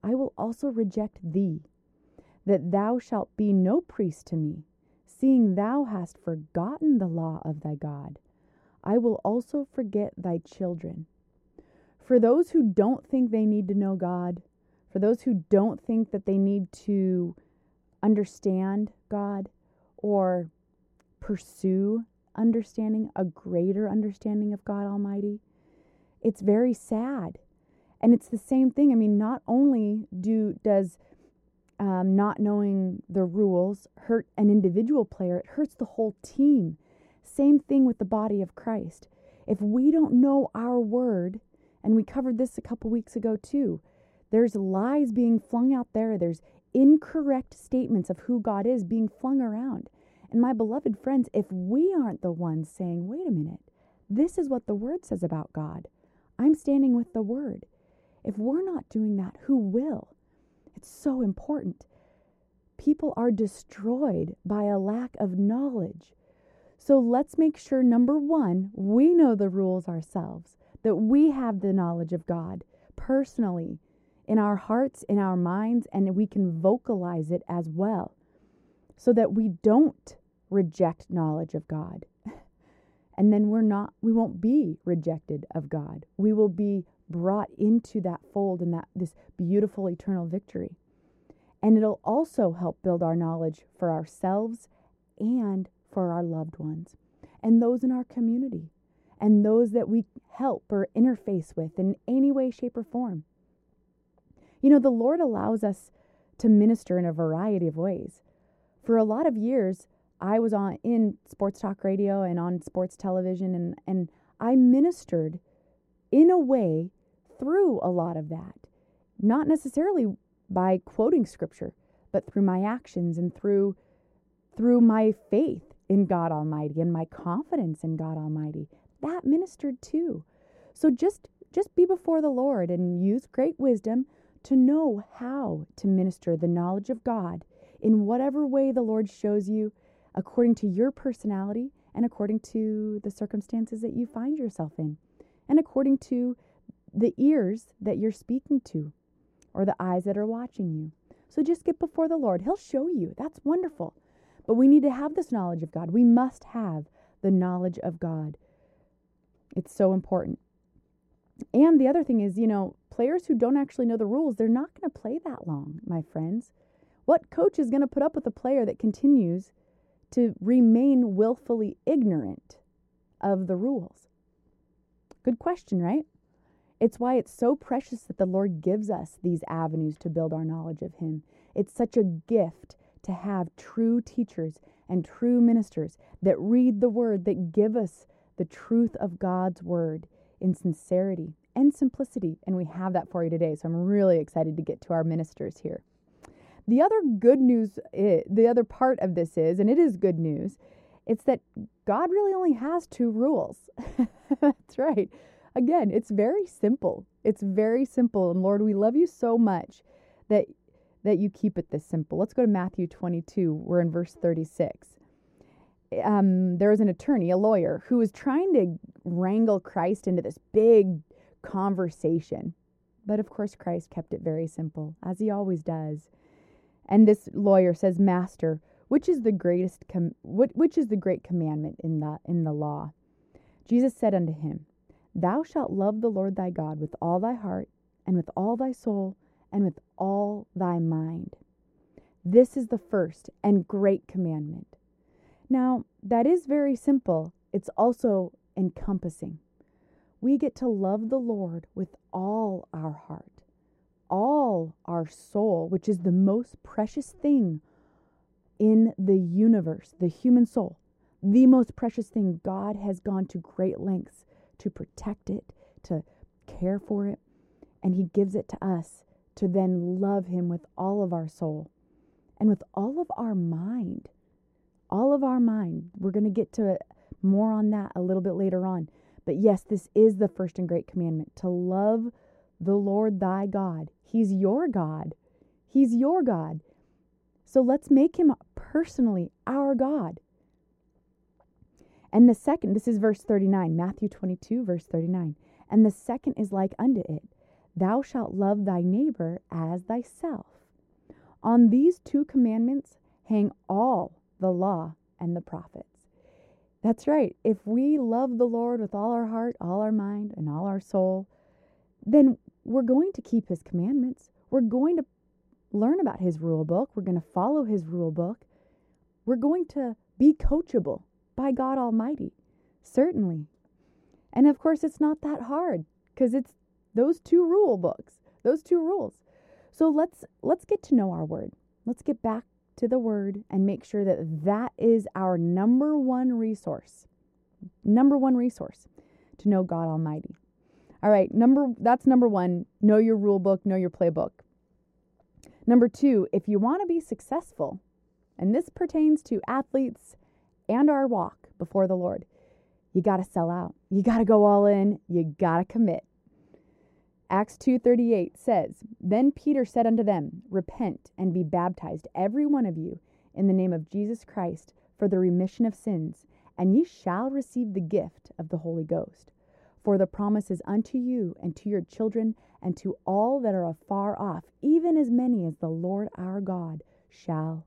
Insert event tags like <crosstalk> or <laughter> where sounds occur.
I will also reject thee, that thou shalt be no priest to me, seeing thou hast forgotten the law of thy God. I will also forget thy children. For those who don't think they need to know God, for those who don't think that they need to understand God or pursue understanding, a greater understanding of God Almighty, it's very sad. And it's the same thing. I mean, not only do, does um, not knowing the rules hurt an individual player, it hurts the whole team. Same thing with the body of Christ. If we don't know our word, and we covered this a couple weeks ago too, there's lies being flung out there, there's incorrect statements of who God is being flung around. And my beloved friends, if we aren't the ones saying, wait a minute, this is what the word says about God, I'm standing with the word. If we're not doing that, who will? It's so important. People are destroyed by a lack of knowledge. So let's make sure, number one, we know the rules ourselves, that we have the knowledge of God personally in our hearts, in our minds, and we can vocalize it as well so that we don't reject knowledge of God. And then we're not, we won't be rejected of God. We will be brought into that fold and that this beautiful eternal victory. And it'll also help build our knowledge for ourselves and for our loved ones and those in our community and those that we help or interface with in any way, shape, or form. You know, the Lord allows us to minister in a variety of ways. For a lot of years, I was on in sports talk radio and on sports television and, and I ministered in a way through a lot of that not necessarily by quoting scripture but through my actions and through through my faith in God almighty and my confidence in God almighty that ministered too so just just be before the lord and use great wisdom to know how to minister the knowledge of god in whatever way the lord shows you According to your personality and according to the circumstances that you find yourself in, and according to the ears that you're speaking to or the eyes that are watching you. So just get before the Lord. He'll show you. That's wonderful. But we need to have this knowledge of God. We must have the knowledge of God. It's so important. And the other thing is, you know, players who don't actually know the rules, they're not going to play that long, my friends. What coach is going to put up with a player that continues? To remain willfully ignorant of the rules? Good question, right? It's why it's so precious that the Lord gives us these avenues to build our knowledge of Him. It's such a gift to have true teachers and true ministers that read the Word, that give us the truth of God's Word in sincerity and simplicity. And we have that for you today, so I'm really excited to get to our ministers here. The other good news, the other part of this is, and it is good news, it's that God really only has two rules. <laughs> That's right. Again, it's very simple. It's very simple. And Lord, we love you so much that, that you keep it this simple. Let's go to Matthew 22. We're in verse 36. Um, there is an attorney, a lawyer, who is trying to wrangle Christ into this big conversation. But of course, Christ kept it very simple, as he always does. And this lawyer says, Master, which is the greatest com- which is the great commandment in the, in the law? Jesus said unto him, Thou shalt love the Lord thy God with all thy heart, and with all thy soul, and with all thy mind. This is the first and great commandment. Now, that is very simple, it's also encompassing. We get to love the Lord with all our heart, all our soul, which is the most precious thing in the universe, the human soul, the most precious thing. God has gone to great lengths to protect it, to care for it, and He gives it to us to then love Him with all of our soul and with all of our mind. All of our mind. We're going to get to more on that a little bit later on. But yes, this is the first and great commandment to love the Lord thy God. He's your God. He's your God. So let's make him personally our God. And the second, this is verse 39, Matthew 22, verse 39. And the second is like unto it, thou shalt love thy neighbor as thyself. On these two commandments hang all the law and the prophets that's right if we love the lord with all our heart all our mind and all our soul then we're going to keep his commandments we're going to learn about his rule book we're going to follow his rule book we're going to be coachable by god almighty certainly and of course it's not that hard cuz it's those two rule books those two rules so let's let's get to know our word let's get back to the word and make sure that that is our number one resource, number one resource to know God Almighty. All right, number that's number one, know your rule book, know your playbook. Number two, if you want to be successful, and this pertains to athletes and our walk before the Lord, you got to sell out, you got to go all in, you got to commit. Acts 2:38 says, Then Peter said unto them, Repent and be baptized every one of you in the name of Jesus Christ for the remission of sins, and ye shall receive the gift of the Holy Ghost. For the promise is unto you and to your children and to all that are afar off, even as many as the Lord our God shall